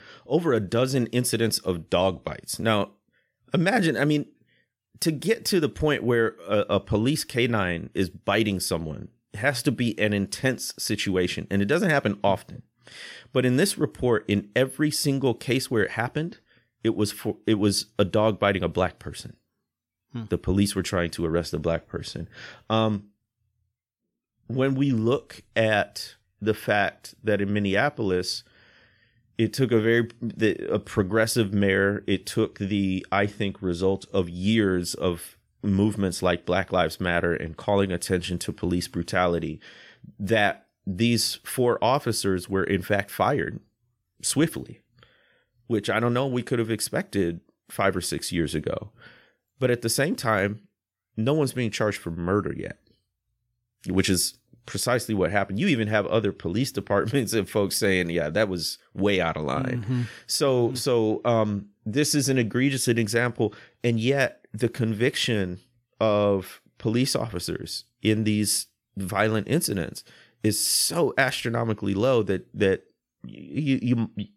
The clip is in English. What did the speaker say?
over a dozen incidents of dog bites. Now, imagine, I mean, to get to the point where a, a police canine is biting someone it has to be an intense situation. And it doesn't happen often. But in this report, in every single case where it happened, it was for it was a dog biting a black person. Hmm. The police were trying to arrest a black person. Um, when we look at the fact that in Minneapolis, it took a very the, a progressive mayor, it took the I think result of years of movements like Black Lives Matter and calling attention to police brutality that these four officers were in fact fired swiftly which i don't know we could have expected 5 or 6 years ago but at the same time no one's being charged for murder yet which is precisely what happened you even have other police departments and folks saying yeah that was way out of line mm-hmm. so mm-hmm. so um, this is an egregious an example and yet the conviction of police officers in these violent incidents is so astronomically low that that you, you